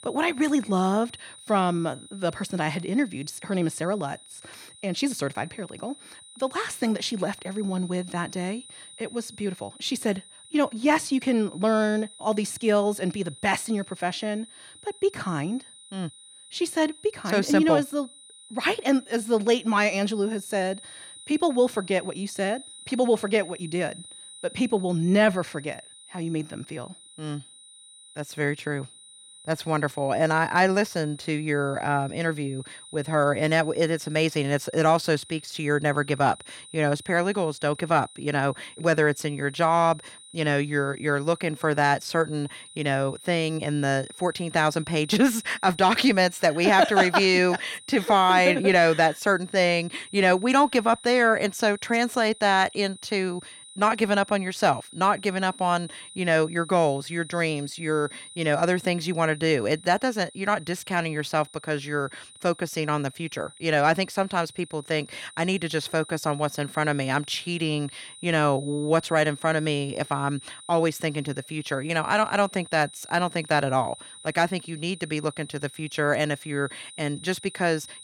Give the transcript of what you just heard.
But what I really loved from the person that I had interviewed, her name is Sarah Lutz, and she's a certified paralegal. The last thing that she left everyone with that day, it was beautiful. She said, "You know, yes, you can learn all these skills and be the best in your profession, but be kind." Mm. she said be kind so and simple. you know as the right and as the late maya angelou has said people will forget what you said people will forget what you did but people will never forget how you made them feel mm. that's very true that's wonderful, and I, I listened to your um, interview with her, and it, it, it's amazing, and it's, it also speaks to your never give up. You know, as paralegals, don't give up. You know, whether it's in your job, you know, you're you're looking for that certain you know thing in the fourteen thousand pages of documents that we have to review yeah. to find you know that certain thing. You know, we don't give up there, and so translate that into not giving up on yourself not giving up on you know your goals your dreams your you know other things you want to do it, that doesn't you're not discounting yourself because you're focusing on the future you know i think sometimes people think i need to just focus on what's in front of me i'm cheating you know what's right in front of me if i'm always thinking to the future you know i don't i don't think that's i don't think that at all like i think you need to be looking to the future and if you're and just because